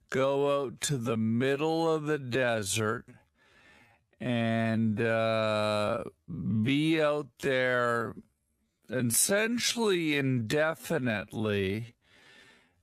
Go out to the middle of the desert and uh, be out there essentially indefinitely